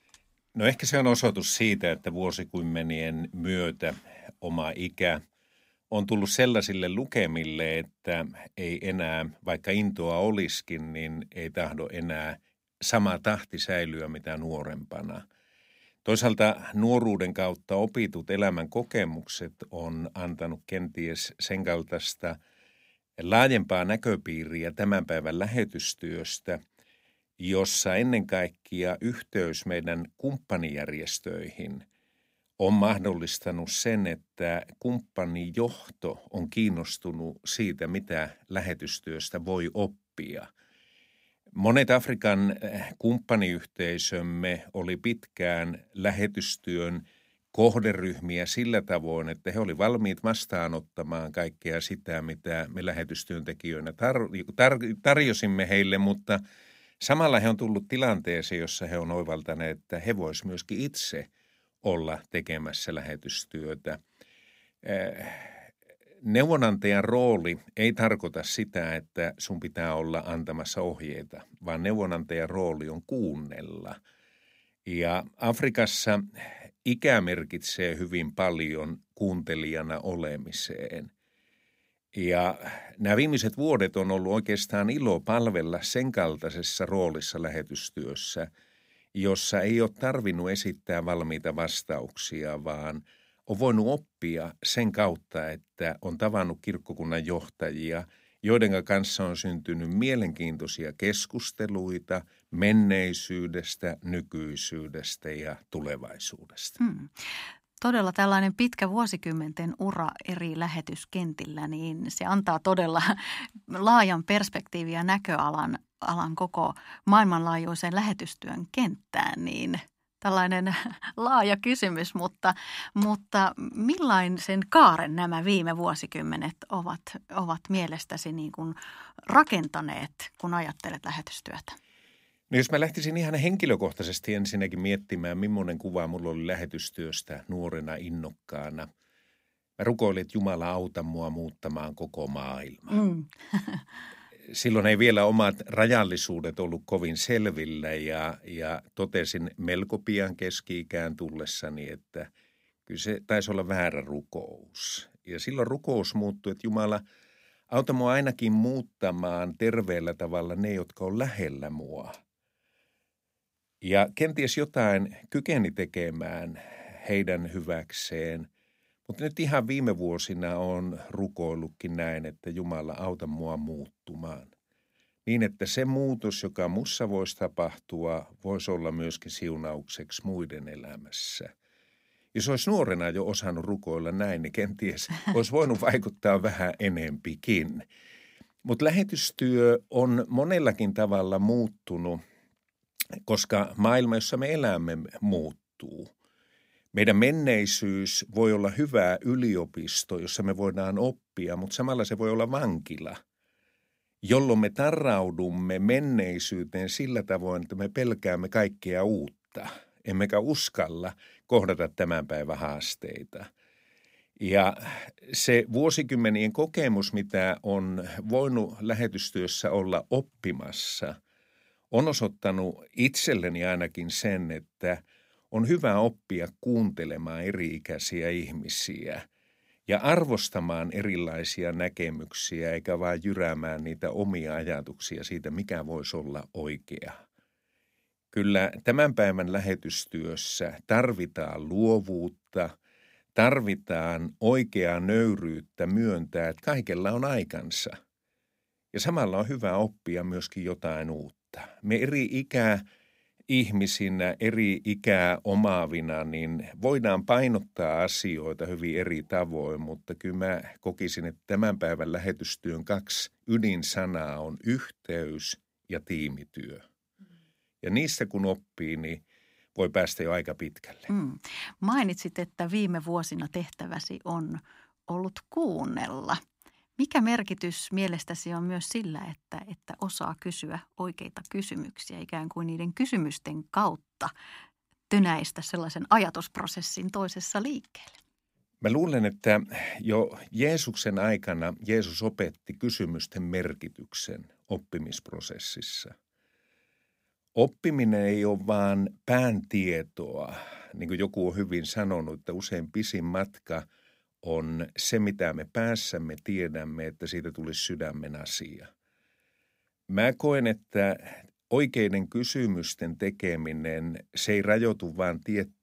No ehkä se on osoitus siitä, että vuosikymmenien myötä oma ikä on tullut sellaisille lukemille, että ei enää, vaikka intoa oliskin, niin ei tahdo enää samaa tahti säilyä mitä nuorempana. Toisaalta nuoruuden kautta opitut elämän kokemukset on antanut kenties sen kaltaista laajempaa näköpiiriä tämän päivän lähetystyöstä, jossa ennen kaikkea yhteys meidän kumppanijärjestöihin on mahdollistanut sen, että kumppanijohto on kiinnostunut siitä, mitä lähetystyöstä voi oppia – Monet Afrikan kumppaniyhteisömme oli pitkään lähetystyön kohderyhmiä sillä tavoin, että he olivat valmiit vastaanottamaan kaikkea sitä, mitä me lähetystyöntekijöinä tar- tar- tar- tar- tar- tar- tarjosimme heille, mutta samalla he on tullut tilanteeseen, jossa he on oivaltaneet, että he voisivat myöskin itse olla tekemässä lähetystyötä. Äh neuvonantajan rooli ei tarkoita sitä, että sun pitää olla antamassa ohjeita, vaan neuvonantajan rooli on kuunnella. Ja Afrikassa ikä merkitsee hyvin paljon kuuntelijana olemiseen. Ja nämä viimeiset vuodet on ollut oikeastaan ilo palvella sen kaltaisessa roolissa lähetystyössä, jossa ei ole tarvinnut esittää valmiita vastauksia, vaan on voinut oppia sen kautta, että on tavannut kirkkokunnan johtajia, joiden kanssa on syntynyt mielenkiintoisia keskusteluita menneisyydestä, nykyisyydestä ja tulevaisuudesta. Hmm. Todella tällainen pitkä vuosikymmenten ura eri lähetyskentillä, niin se antaa todella laajan perspektiivin ja näköalan alan koko maailmanlaajuisen lähetystyön kenttään, niin – tällainen laaja kysymys, mutta, mutta sen kaaren nämä viime vuosikymmenet ovat, ovat mielestäsi niin kuin rakentaneet, kun ajattelet lähetystyötä? No jos mä lähtisin ihan henkilökohtaisesti ensinnäkin miettimään, millainen kuva mulla oli lähetystyöstä nuorena innokkaana. Mä rukoilin, että Jumala auta mua muuttamaan koko maailmaa. Mm. <tos-> t- t- t- silloin ei vielä omat rajallisuudet ollut kovin selvillä ja, ja, totesin melko pian keski-ikään tullessani, että kyllä se taisi olla väärä rukous. Ja silloin rukous muuttui, että Jumala auta mua ainakin muuttamaan terveellä tavalla ne, jotka on lähellä mua. Ja kenties jotain kykeni tekemään heidän hyväkseen – mutta nyt ihan viime vuosina on rukoillutkin näin, että Jumala auta mua muuttumaan. Niin, että se muutos, joka mussa voisi tapahtua, voisi olla myöskin siunaukseksi muiden elämässä. Jos olisi nuorena jo osannut rukoilla näin, niin kenties olisi <tot-> voinut vaikuttaa vähän enempikin. Mutta lähetystyö on monellakin tavalla muuttunut, koska maailma, jossa me elämme, muuttuu. Meidän menneisyys voi olla hyvä yliopisto, jossa me voidaan oppia, mutta samalla se voi olla vankila, jolloin me tarraudumme menneisyyteen sillä tavoin, että me pelkäämme kaikkea uutta. Emmekä uskalla kohdata tämän päivän haasteita. Ja se vuosikymmenien kokemus, mitä on voinut lähetystyössä olla oppimassa, on osoittanut itselleni ainakin sen, että on hyvä oppia kuuntelemaan eri-ikäisiä ihmisiä ja arvostamaan erilaisia näkemyksiä eikä vain jyräämään niitä omia ajatuksia siitä, mikä voisi olla oikea. Kyllä tämän päivän lähetystyössä tarvitaan luovuutta, tarvitaan oikeaa nöyryyttä myöntää, että kaikella on aikansa. Ja samalla on hyvä oppia myöskin jotain uutta. Me eri ikää Ihmisinä eri ikää omaavina, niin voidaan painottaa asioita hyvin eri tavoin, mutta kyllä mä kokisin, että tämän päivän lähetystyön kaksi ydinsanaa on yhteys ja tiimityö. Ja niistä kun oppii, niin voi päästä jo aika pitkälle. Mm. Mainitsit, että viime vuosina tehtäväsi on ollut kuunnella. Mikä merkitys mielestäsi on myös sillä, että, että osaa kysyä oikeita kysymyksiä, ikään kuin niiden kysymysten kautta tynäistä sellaisen ajatusprosessin toisessa liikkeelle? Mä luulen, että jo Jeesuksen aikana Jeesus opetti kysymysten merkityksen oppimisprosessissa. Oppiminen ei ole vaan pääntietoa, niin kuin joku on hyvin sanonut, että usein pisin matka on se, mitä me päässämme tiedämme, että siitä tulisi sydämen asia. Mä koen, että oikeiden kysymysten tekeminen, se ei rajoitu vain